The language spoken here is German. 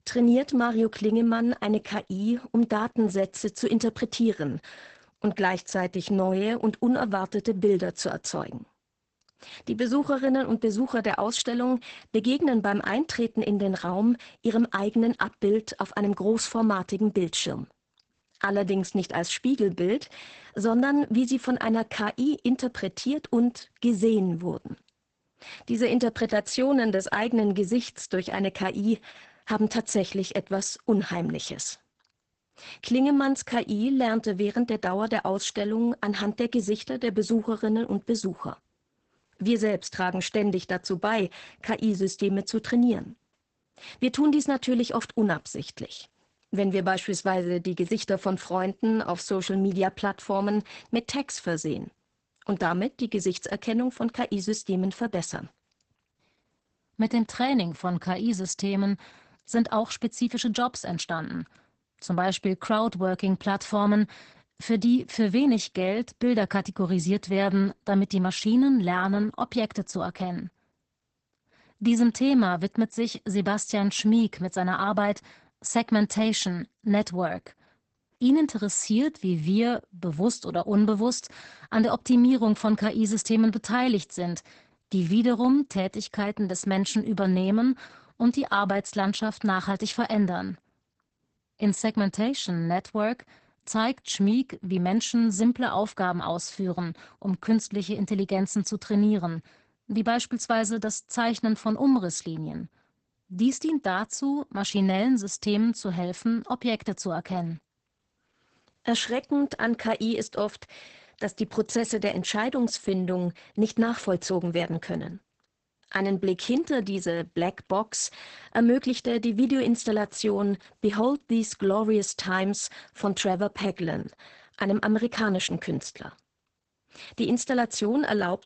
trainiert Mario Klingemann eine KI, um Datensätze zu interpretieren und gleichzeitig neue und unerwartete Bilder zu erzeugen. Die Besucherinnen und Besucher der Ausstellung begegnen beim Eintreten in den Raum ihrem eigenen Abbild auf einem großformatigen Bildschirm, allerdings nicht als Spiegelbild, sondern wie sie von einer KI interpretiert und gesehen wurden. Diese Interpretationen des eigenen Gesichts durch eine KI haben tatsächlich etwas Unheimliches. Klingemanns KI lernte während der Dauer der Ausstellung anhand der Gesichter der Besucherinnen und Besucher. Wir selbst tragen ständig dazu bei, KI Systeme zu trainieren. Wir tun dies natürlich oft unabsichtlich, wenn wir beispielsweise die Gesichter von Freunden auf Social Media Plattformen mit Tags versehen. Und damit die Gesichtserkennung von KI-Systemen verbessern. Mit dem Training von KI-Systemen sind auch spezifische Jobs entstanden, zum Beispiel Crowdworking-Plattformen, für die für wenig Geld Bilder kategorisiert werden, damit die Maschinen lernen, Objekte zu erkennen. Diesem Thema widmet sich Sebastian Schmieg mit seiner Arbeit Segmentation Network. Ihn interessiert, wie wir, bewusst oder unbewusst, an der Optimierung von KI-Systemen beteiligt sind, die wiederum Tätigkeiten des Menschen übernehmen und die Arbeitslandschaft nachhaltig verändern. In Segmentation Network zeigt Schmieg, wie Menschen simple Aufgaben ausführen, um künstliche Intelligenzen zu trainieren, wie beispielsweise das Zeichnen von Umrisslinien. Dies dient dazu, maschinellen Systemen zu helfen, Objekte zu erkennen. Erschreckend an KI ist oft, dass die Prozesse der Entscheidungsfindung nicht nachvollzogen werden können. Einen Blick hinter diese Black Box ermöglichte die Videoinstallation Behold These Glorious Times von Trevor Paglen, einem amerikanischen Künstler. Die Installation